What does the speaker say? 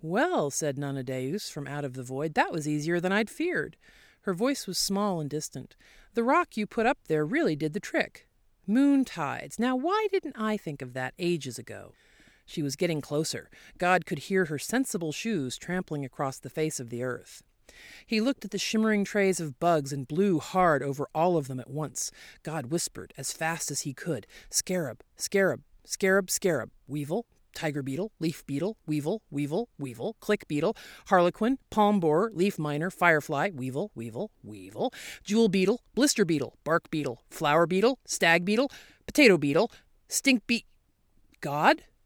Well said, Nanadeus, from out of the void. That was easier than I'd feared. Her voice was small and distant. The rock you put up there really did the trick. Moon tides. Now why didn't I think of that ages ago? She was getting closer. God could hear her sensible shoes trampling across the face of the earth he looked at the shimmering trays of bugs and blew hard over all of them at once. god whispered as fast as he could: "scarab! scarab! scarab! scarab! weevil! tiger beetle! leaf beetle! weevil! weevil! weevil! click beetle! harlequin! palm borer! leaf miner! firefly! weevil! weevil! weevil! weevil jewel beetle! blister beetle! bark beetle! flower beetle! stag beetle! potato beetle! stink beet. god!